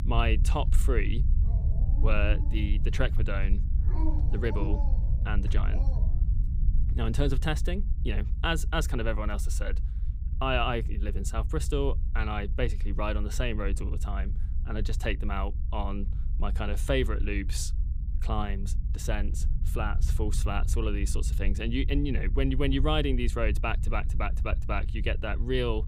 My top three were the the Trek Madone, the Ribble, and the Giant. Now, in terms of testing, you know, as as kind of everyone else has said, I, I live in South Bristol and I basically ride on the same roads all the time. And I just take them out on my kind of favorite loops, climbs, descents, flats, false flats, all of these sorts of things. And you and you know, when you when you're riding these roads back to back to back to back to back, you get that real